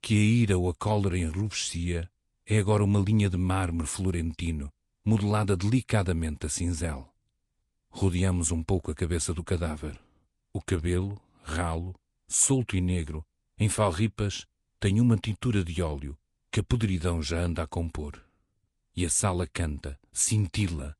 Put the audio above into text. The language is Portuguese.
que a ira ou a cólera enrubescia, é agora uma linha de mármore florentino, modelada delicadamente a cinzel. Rodeamos um pouco a cabeça do cadáver, o cabelo, ralo, solto e negro, em falripas, tem uma tintura de óleo que a podridão já anda a compor, e a sala canta, cintila,